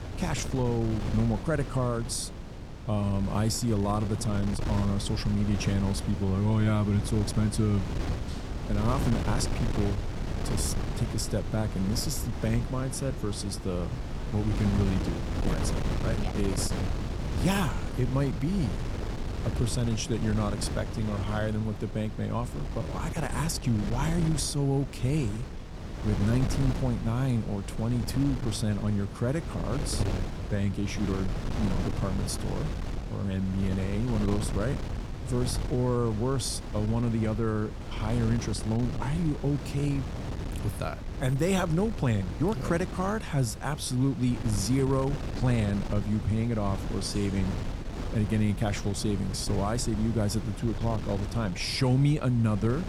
cash flow no more credit cards um, I see a lot of the times on our social media channels people are like oh yeah but it's so expensive and I often ask people to s- take a step back and this is the bank mindset versus the what we can really do yep. mindset right yep. is yeah it might be a percentage that you're not expecting or higher than what the bank may offer but I got to ask you why are you so okay with 19.9 or 22% on your credit cards mm-hmm. bank issued or you know, department store or MBNA, one of those, right? Vers- or worse, one of the other higher interest loan. Why are you okay with that? And they have no plan. Your yep. credit card has absolutely zero plan of you paying it off or saving and getting a cash flow savings. So I say to you guys at the two o'clock all the time: Show me another